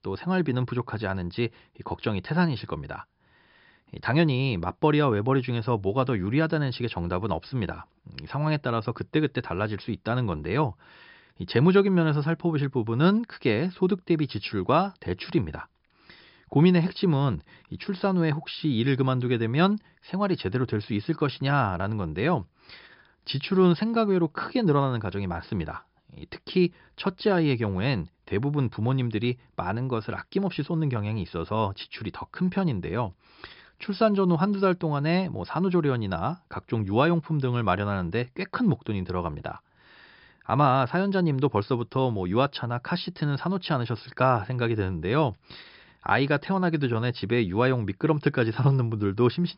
생활비는 부족하지 않은지 걱정이 태산이실 겁니다. 당연히 맞벌이와 외벌이 중에서 뭐가 더 유리하다는 식의 정답은 없습니다. 상황에 따라서 그때그때 달라질 수 있다는 건데요. 재무적인 면에서 살펴보실 부분은 크게 소득 대비 지출과 대출입니다. 고민의 핵심은 출산 후에 혹시 일을 그만두게 되면 생활이 제대로 될수 있을 것이냐 라는 건데요. 지출은 생각외로 크게 늘어나는 가정이 많습니다. 특히 첫째 아이의 경우엔 대부분 부모님들이 많은 것을 아낌없이 쏟는 경향이 있어서 지출이 더큰 편인데요. 출산 전후 한두 달 동안에 뭐 산후조리원이나 각종 유아용품 등을 마련하는데 꽤큰 목돈이 들어갑니다. 아마 사연자님도 벌써부터 뭐 유아차나 카시트는 사놓지 않으셨을까 생각이 드는데요. 아이가 태어나기도 전에 집에 유아용 미끄럼틀까지 사놓는 분들도